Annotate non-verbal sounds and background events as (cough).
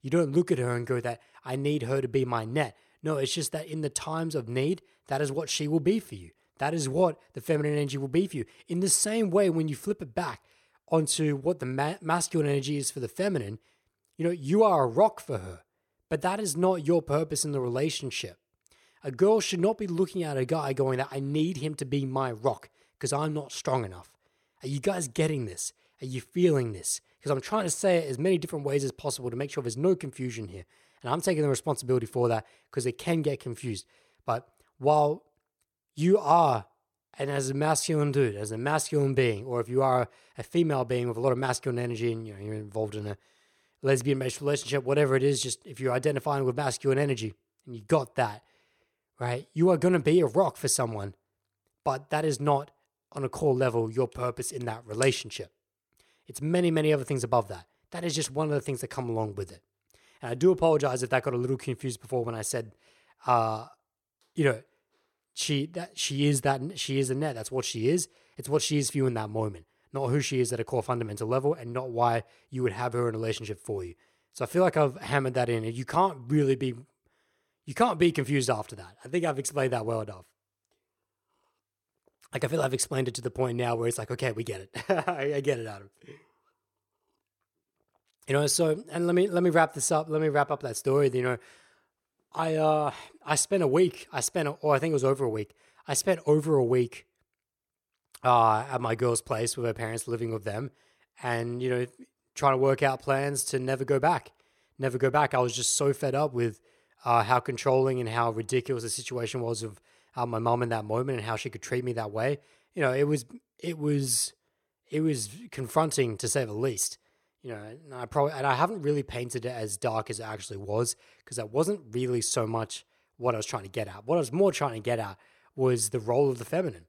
you don't look at her and go that I need her to be my net. No, it's just that in the times of need, that is what she will be for you. That is what the feminine energy will be for you. In the same way when you flip it back onto what the masculine energy is for the feminine, you know, you are a rock for her. But that is not your purpose in the relationship. A girl should not be looking at a guy going that I need him to be my rock because I'm not strong enough. Are you guys getting this? Are you feeling this? I'm trying to say it as many different ways as possible to make sure there's no confusion here. And I'm taking the responsibility for that because it can get confused. But while you are, and as a masculine dude, as a masculine being, or if you are a female being with a lot of masculine energy and you know, you're involved in a lesbian based relationship, whatever it is, just if you're identifying with masculine energy and you got that, right, you are going to be a rock for someone. But that is not on a core level your purpose in that relationship. It's many, many other things above that. That is just one of the things that come along with it. And I do apologize if that got a little confused before when I said uh, you know, she that she is that she is a net. That's what she is. It's what she is for you in that moment. Not who she is at a core fundamental level and not why you would have her in a relationship for you. So I feel like I've hammered that in. you can't really be you can't be confused after that. I think I've explained that well enough. Like I feel I've explained it to the point now where it's like, okay, we get it. (laughs) I get it, out Adam. You know, so and let me let me wrap this up. Let me wrap up that story. That, you know, I uh I spent a week, I spent a, oh I think it was over a week. I spent over a week uh at my girl's place with her parents living with them and you know, trying to work out plans to never go back. Never go back. I was just so fed up with uh how controlling and how ridiculous the situation was of uh, my mom in that moment and how she could treat me that way you know it was it was it was confronting to say the least you know and I probably and I haven't really painted it as dark as it actually was because that wasn't really so much what I was trying to get at what I was more trying to get at was the role of the feminine